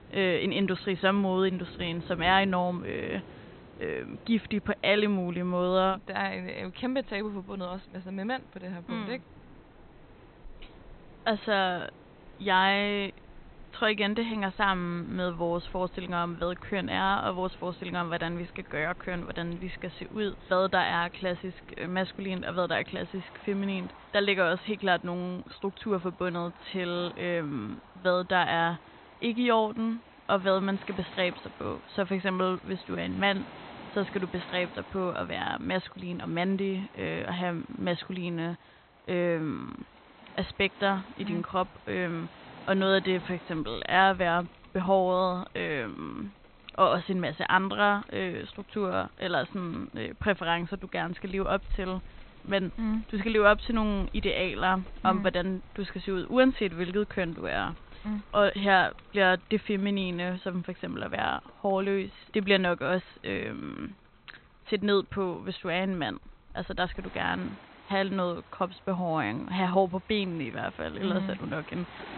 øh, en industri som industrien, som er enormt øh, øh, giftig på alle mulige måder. Der er jo kæmpe tabu forbundet også med altså, mand på det her punkt, mm. ikke? Altså, jeg tror igen, det hænger sammen med vores forestillinger om, hvad køn er, og vores forestillinger om, hvordan vi skal gøre køn, hvordan vi skal se ud, hvad der er klassisk maskulint, og hvad der er klassisk feminint. Der ligger også helt klart nogle strukturer forbundet til, øhm, hvad der er ikke i orden, og hvad man skal bestræbe sig på. Så for eksempel, hvis du er en mand, så skal du bestræbe dig på at være maskulin og mandig øh, og have maskuline. Øh, aspekter mm. i din krop. Øhm, og noget af det for eksempel er at være behåret. Øhm, og også en masse andre øh, strukturer eller øh, præferencer, du gerne skal leve op til. Men mm. du skal leve op til nogle idealer om, mm. hvordan du skal se ud, uanset hvilket køn du er. Mm. Og her bliver det feminine, som for eksempel at være hårløs, det bliver nok også øhm, set ned på, hvis du er en mand. Altså der skal du gerne have noget kropsbehåring, have hår på benene i hvert fald, ellers mm. er du nok en,